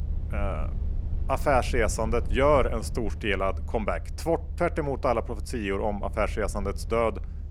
affärsresandet gör en delad comeback. Tvärt emot alla profetior om affärsresandets död